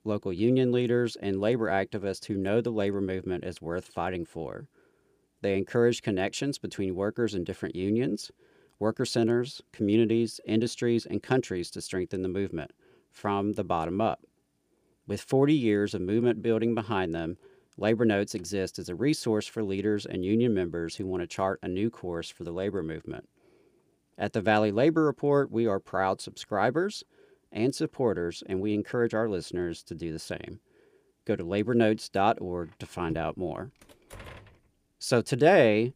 local union leaders, and labor activists who know the labor movement is worth fighting for. They encourage connections between workers in different unions, worker centers, communities, industries, and countries to strengthen the movement from the bottom up. With 40 years of movement building behind them, Labor Notes exists as a resource for leaders and union members who want to chart a new course for the labor movement. At the Valley Labor Report, we are proud subscribers and supporters, and we encourage our listeners to do the same. Go to labornotes.org to find out more. So, today